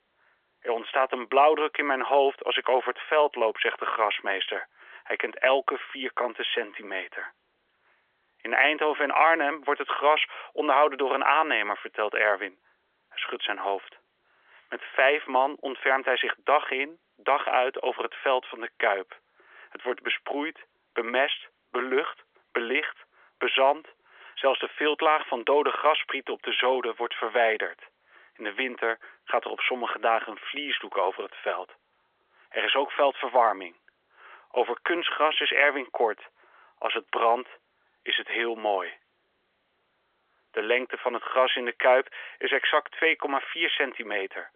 Er ontstaat een blauwdruk in mijn hoofd als ik over het veld loop, zegt de grasmeester. Hij kent elke vierkante centimeter. In Eindhoven en Arnhem wordt het gras onderhouden door een aannemer, vertelt Erwin. Hij schudt zijn hoofd. Met vijf man ontfermt hij zich dag in, dag uit over het veld van de kuip. Het wordt besproeid, bemest, belucht, belicht, bezand, zelfs de veellaag van dode grasprieten op de zoden wordt verwijderd. In de winter gaat er op sommige dagen een vliesdoek over het veld. Er is ook veldverwarming. Over kunstgras is Erwin kort. Als het brandt, is het heel mooi. De lengte van het gras in de kuip is exact 2,4 centimeter.